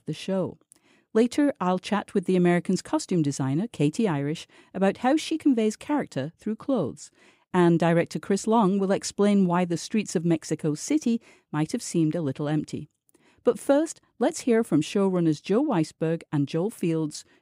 the show. Later, I'll chat with the Americans costume designer, Katie Irish, about how she conveys character through clothes. And director Chris Long will explain why the streets of Mexico City might have seemed a little empty. But first, let's hear from showrunners Joe Weisberg and Joel Fields,